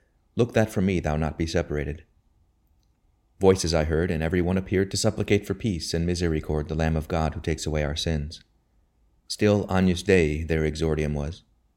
Look that for me thou not be separated. Voices I heard, and every one appeared to supplicate for peace and misery misericord the Lamb of God who takes away our sins. Still Agnus Dei their exordium was.